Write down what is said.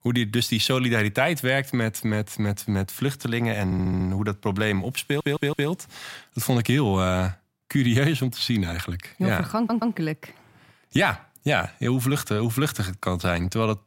hoe die, dus die solidariteit werkt met, met, met, met vluchtelingen... en hoe dat probleem opspeelt. Dat vond ik heel uh, curieus om te zien eigenlijk. Heel ja. vergankelijk. Ja, ja. ja hoe, vluchtig, hoe vluchtig het kan zijn. Terwijl het